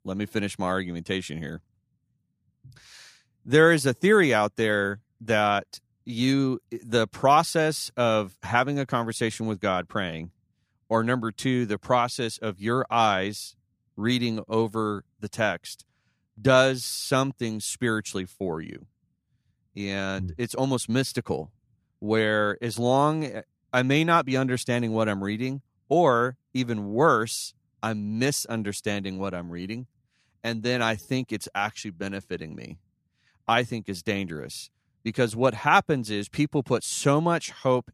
let me finish my argumentation here. There is a theory out there that you the process of having a conversation with God praying, or number two, the process of your eyes reading over the text does something spiritually for you and it's almost mystical where as long i may not be understanding what i'm reading or even worse i'm misunderstanding what i'm reading and then i think it's actually benefiting me i think is dangerous because what happens is people put so much hope